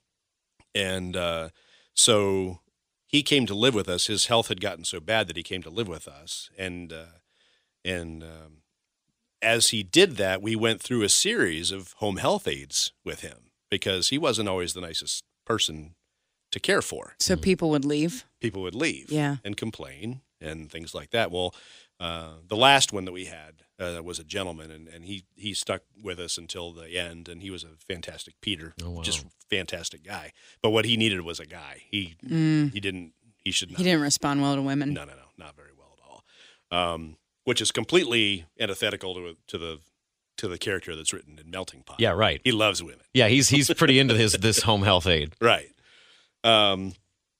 And uh, so he came to live with us. His health had gotten so bad that he came to live with us. And uh, and um, as he did that, we went through a series of home health aides with him because he wasn't always the nicest person. To care for, so people would leave. People would leave, yeah, and complain and things like that. Well, uh, the last one that we had uh, was a gentleman, and, and he, he stuck with us until the end, and he was a fantastic Peter, oh, wow. just fantastic guy. But what he needed was a guy. He mm. he didn't he should not. he didn't respond well to women. No, no, no, not very well at all. Um, which is completely antithetical to, a, to the to the character that's written in Melting Pot. Yeah, right. He loves women. Yeah, he's, he's pretty into his this home health aid. right um